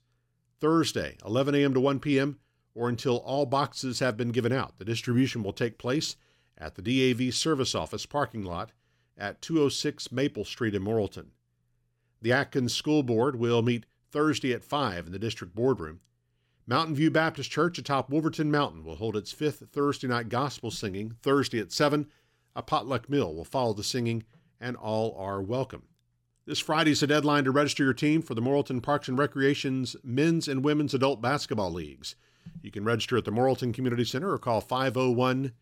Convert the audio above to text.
Thursday, eleven AM to one PM, or until all boxes have been given out. The distribution will take place at the DAV Service Office parking lot at two hundred six Maple Street in Moralton. The Atkins School Board will meet Thursday at five in the district boardroom, Mountain View Baptist Church atop Wolverton Mountain will hold its fifth Thursday night gospel singing. Thursday at seven, a potluck meal will follow the singing, and all are welcome. This Friday is the deadline to register your team for the Morrilton Parks and Recreations Men's and Women's Adult Basketball Leagues. You can register at the Morrilton Community Center or call